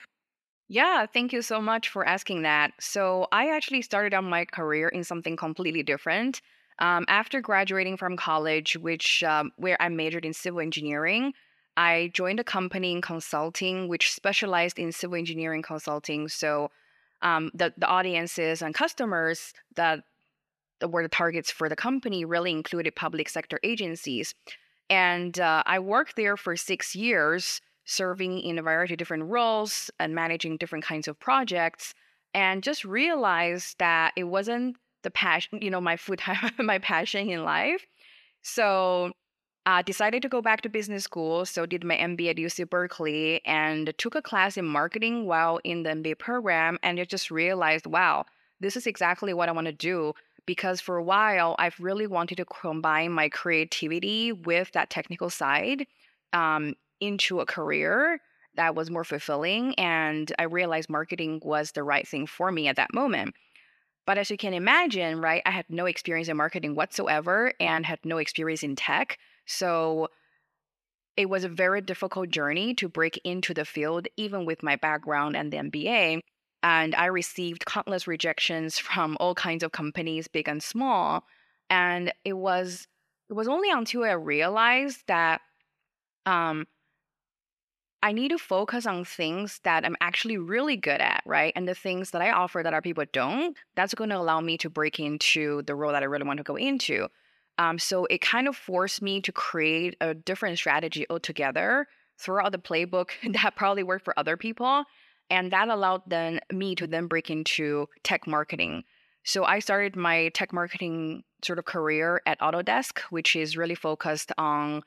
Yeah, thank you so much for asking that. So I actually started out my career in something completely different. Um, after graduating from college, which um, where I majored in civil engineering, I joined a company in consulting, which specialized in civil engineering consulting. So um, the the audiences and customers that were the targets for the company really included public sector agencies, and uh, I worked there for six years serving in a variety of different roles and managing different kinds of projects and just realized that it wasn't the passion you know my food time, my passion in life so i uh, decided to go back to business school so did my mba at uc berkeley and took a class in marketing while in the mba program and i just realized wow this is exactly what i want to do because for a while i've really wanted to combine my creativity with that technical side um, into a career that was more fulfilling and I realized marketing was the right thing for me at that moment. But as you can imagine, right I had no experience in marketing whatsoever and had no experience in tech. So it was a very difficult journey to break into the field even with my background and the MBA and I received countless rejections from all kinds of companies, big and small and it was it was only until I realized that um, i need to focus on things that i'm actually really good at right and the things that i offer that other people don't that's going to allow me to break into the role that i really want to go into um, so it kind of forced me to create a different strategy altogether throughout the playbook that probably worked for other people and that allowed then me to then break into tech marketing so i started my tech marketing sort of career at autodesk which is really focused on